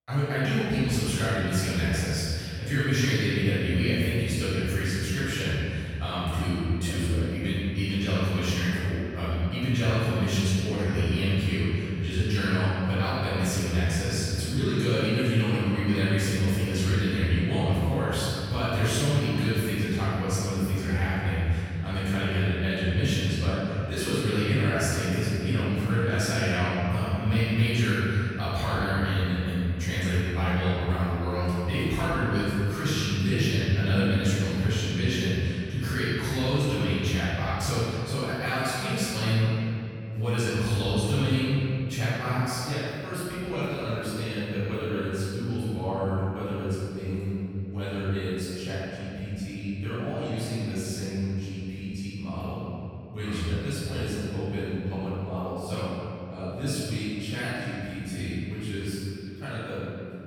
I, I do. People subscribe to Missio Nexus. If you're a missionary of the ABWE, I think you still get a free subscription um, to to even right. Evangelical Missionary um, Evangelical Missions Quarterly EMQ, which is a journal put out by Missio Nexus. It's really good. Even if you don't agree with every single thing that's written in there, and you won't, of course. But there's so many good things that talk about some of the things that are happening on the cutting edge of missions but this was really interesting because you know we've heard of sil uh, ma- major uh, partner in, in translating the bible around the world they've partnered with christian vision another ministry called christian vision to create closed domain chat box so so alex can you explain what is a closed domain chat box yeah first people have to understand that whether it's google's bard whether it's bing whether it's ChatGPT, they're all using the same GPT model, which mm. at this point is an open public model. So uh, this week, ChatGPT, which is kind of the,